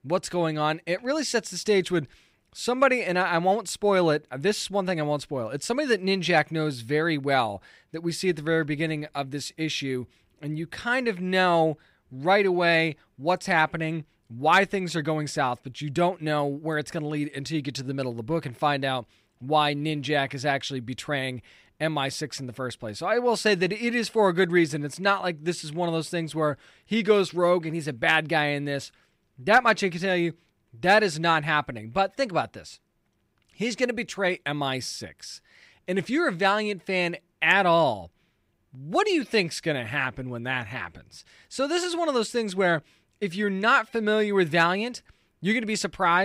what's going on. It really sets the stage with somebody and i won't spoil it this is one thing i won't spoil it's somebody that ninjak knows very well that we see at the very beginning of this issue and you kind of know right away what's happening why things are going south but you don't know where it's going to lead until you get to the middle of the book and find out why ninjak is actually betraying mi6 in the first place so i will say that it is for a good reason it's not like this is one of those things where he goes rogue and he's a bad guy in this that much i can tell you that is not happening. But think about this: he's going to betray MI6, and if you're a Valiant fan at all, what do you think's going to happen when that happens? So this is one of those things where if you're not familiar with Valiant, you're going to be